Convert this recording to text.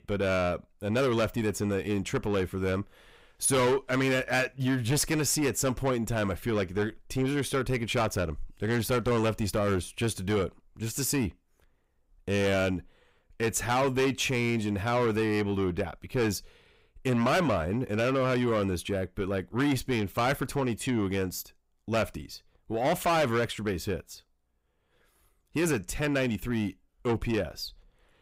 but uh, another lefty that's in the in aaa for them so i mean at, at, you're just going to see at some point in time i feel like their teams are going to start taking shots at him. they're going to start throwing lefty stars just to do it just to see and it's how they change and how are they able to adapt because in my mind and i don't know how you are on this jack but like reese being 5 for 22 against lefties well, all five are extra base hits. He has a ten ninety three OPS.